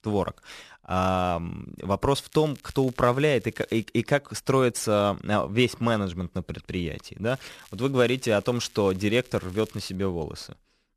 творог. Вопрос в том, кто управляет и как строится весь менеджмент на предприятии. Вот вы говорите о том, что директор рвет на себе волосы.